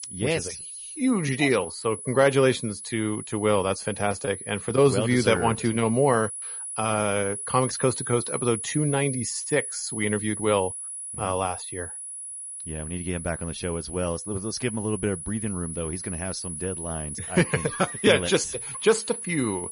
yes which is a huge deal so congratulations to, to will that's fantastic and for those well of you deserved. that want to know more uh, comics coast to coast episode 296 we interviewed will uh, last year yeah, we need to get him back on the show as well. Let's, let's give him a little bit of breathing room, though. He's going to have some deadlines. I can feel yeah, it. just just a few.